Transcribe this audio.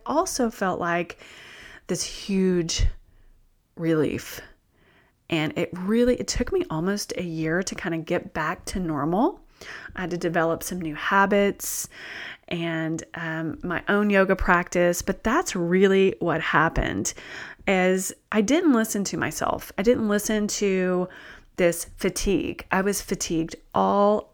also felt like this huge relief and it really it took me almost a year to kind of get back to normal i had to develop some new habits and um, my own yoga practice but that's really what happened is i didn't listen to myself i didn't listen to this fatigue. I was fatigued all